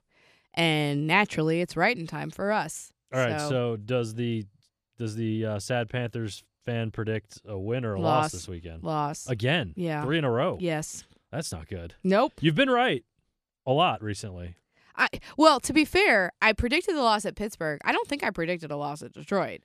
and naturally it's right in time for us all so. right so does the does the uh, sad Panthers fan predict a win or a loss, loss this weekend loss again, yeah, three in a row yes, that's not good. nope, you've been right a lot recently. I, well, to be fair, I predicted the loss at Pittsburgh. I don't think I predicted a loss at Detroit.